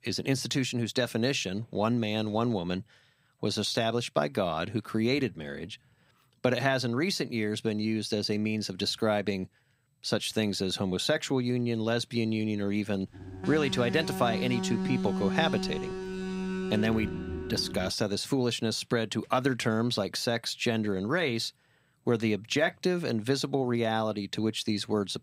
is an institution whose definition— one man, one woman—was established by God, who created marriage. But it has, in recent years, been used as a means of describing such things as homosexual union, lesbian union, or even really to identify any two people cohabitating. And then we discussed how this foolishness spread to other terms like sex, gender, and race. Where the objective and visible reality to which these words